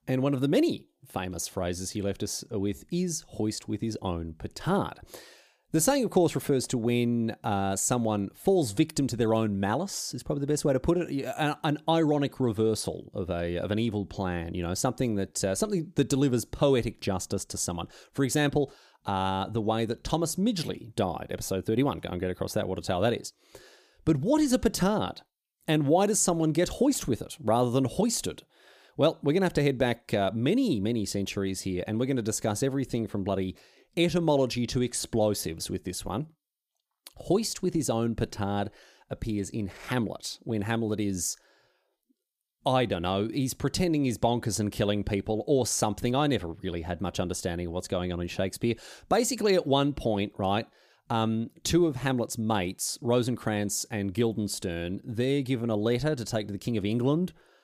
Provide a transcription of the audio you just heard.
And one of the many famous phrases he left us with is "hoist with his own petard." The saying, of course, refers to when uh, someone falls victim to their own malice, is probably the best way to put it. An ironic reversal of, a, of an evil plan, you know, something that, uh, something that delivers poetic justice to someone. For example, uh, the way that Thomas Midgley died, episode 31. Go and get across that, what a tale that is. But what is a petard? And why does someone get hoist with it rather than hoisted? Well, we're going to have to head back uh, many, many centuries here, and we're going to discuss everything from bloody etymology to explosives with this one. Hoist with his own petard appears in Hamlet when Hamlet is, I don't know, he's pretending he's bonkers and killing people or something. I never really had much understanding of what's going on in Shakespeare. Basically, at one point, right, um, two of Hamlet's mates, Rosencrantz and Guildenstern, they're given a letter to take to the King of England.